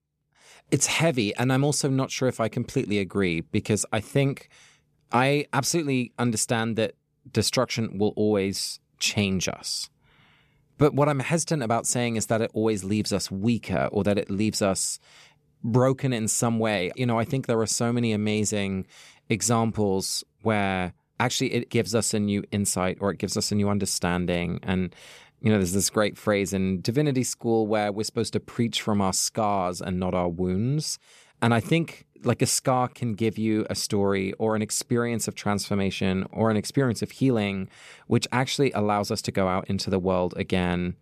it's heavy and i'm also not sure if i completely agree because i think I absolutely understand that destruction will always change us. But what I'm hesitant about saying is that it always leaves us weaker or that it leaves us broken in some way. You know, I think there are so many amazing examples where actually it gives us a new insight or it gives us a new understanding. And, you know, there's this great phrase in divinity school where we're supposed to preach from our scars and not our wounds. And I think like a scar can give you a story or an experience of transformation or an experience of healing, which actually allows us to go out into the world again